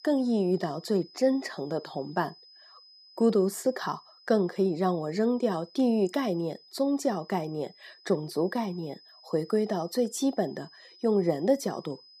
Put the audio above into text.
更易遇到最真诚的同伴。孤独思考，更可以让我扔掉地域概念、宗教概念、种族概念，回归到最基本的用人的角度